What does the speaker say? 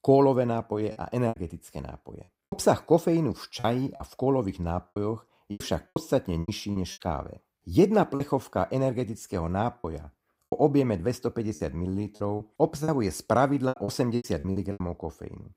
kólové nápoje a energetické nápoje. Obsah kofeínu v čaji a v kólových nápojoch je však podstatne nižší než v káve. Jedna plechovka energetického nápoja o objeme 250 ml obsahuje z pravidla 80 mg kofeínu.